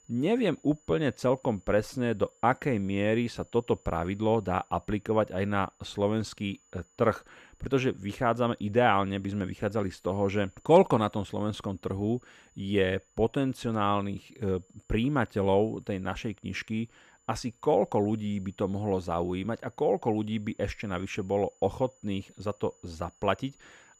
neviem úplne celkom presne, do akej miery sa toto pravidlo dá aplikovať aj na slovenský trh. Pretože vychádzame ideálne, by sme vychádzali z toho, že koľko na tom slovenskom trhu je potenciálnych príjimateľov tej našej knižky, asi koľko ľudí by to mohlo zaujímať a koľko ľudí by ešte navyše bolo ochotných za to zaplatiť.